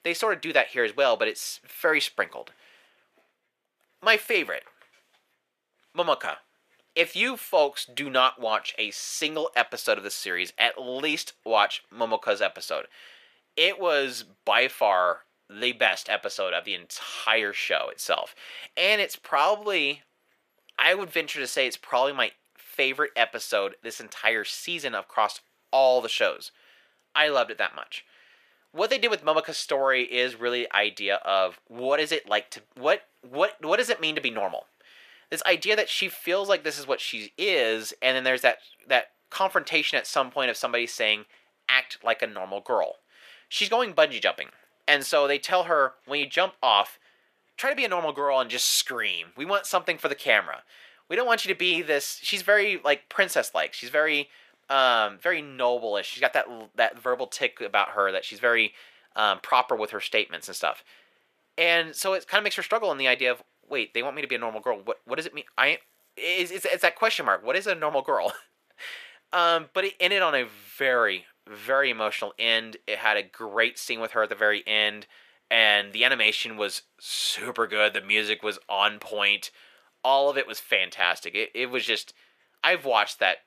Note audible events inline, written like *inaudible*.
they sort of do that here as well, but it's very sprinkled. My favorite, Momoka. If you folks do not watch a single episode of the series, at least watch Momoka's episode. It was by far the best episode of the entire show itself, and it's probably I would venture to say it's probably my favorite episode this entire season of Cross. All the shows, I loved it that much. What they did with Momoka's story is really the idea of what is it like to what what what does it mean to be normal? This idea that she feels like this is what she is, and then there's that that confrontation at some point of somebody saying, "Act like a normal girl." She's going bungee jumping, and so they tell her, "When you jump off, try to be a normal girl and just scream. We want something for the camera. We don't want you to be this." She's very like princess like. She's very. Um, very noble-ish she's got that that verbal tick about her that she's very um, proper with her statements and stuff and so it kind of makes her struggle in the idea of wait they want me to be a normal girl what what does it mean i it's, it's, it's that question mark what is a normal girl *laughs* um but it ended on a very very emotional end it had a great scene with her at the very end and the animation was super good the music was on point all of it was fantastic it, it was just i've watched that